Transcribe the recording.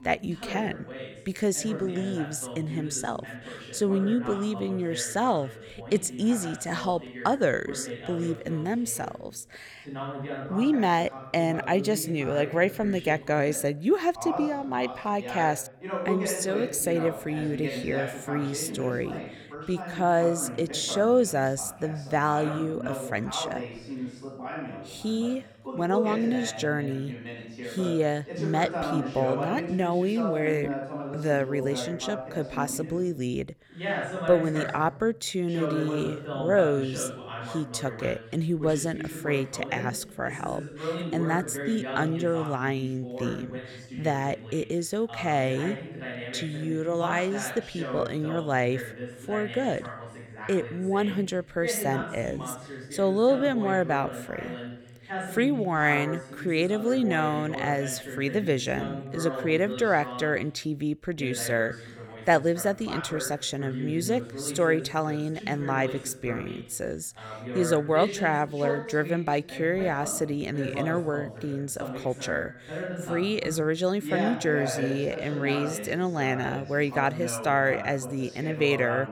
that you can because he believes in himself so when you believe in yourself it's easy to help others believe in themselves we met and i just knew like right from the get-go i said you have to be on my podcast i'm so excited for you to hear free story because it shows us the value of friendship. He went along in his journey. He uh, met people, not knowing where the relationship could possibly lead. But when the opportunity rose, he took it and he wasn't afraid to ask for help. And that's the underlying theme that it is okay to utilize the people in your life. For good. It 100% is. So, a little bit more about Free. Free Warren, creatively known as Free the Vision, is a creative director and TV producer that lives at the intersection of music, storytelling, and live experiences. He is a world traveler driven by curiosity and the inner workings of culture. Free is originally from New Jersey and raised in Atlanta, where he got his start as the innovator